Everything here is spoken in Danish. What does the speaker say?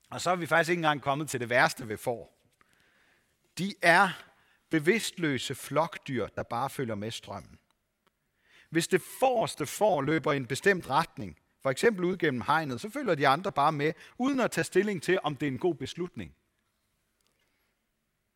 Og så er vi faktisk ikke engang kommet til det værste ved får. De er bevidstløse flokdyr, der bare følger med strømmen. Hvis det forreste får løber i en bestemt retning, for eksempel ud gennem hegnet, så følger de andre bare med, uden at tage stilling til, om det er en god beslutning.